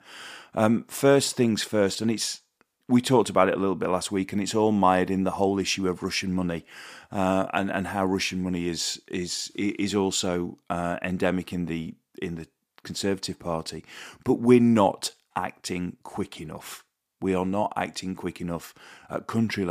first things first, and it's we talked about it a little bit last week, and it's all mired in the whole issue of Russian money uh, and and how Russian money is is is also uh, endemic in the in the Conservative Party, but we're not acting quick enough. We are not acting quick enough at country